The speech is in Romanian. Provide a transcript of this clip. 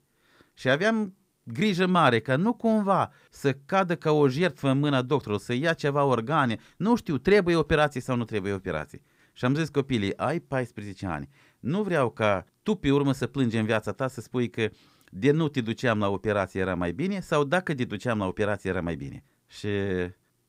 Și aveam grijă mare că nu cumva să cadă ca o jertfă în mâna doctorului, să ia ceva organe, nu știu, trebuie operație sau nu trebuie operație. Și am zis copilii, ai 14 ani, nu vreau ca tu pe urmă să plângi în viața ta, să spui că de nu te duceam la operație era mai bine sau dacă te duceam la operație era mai bine. Și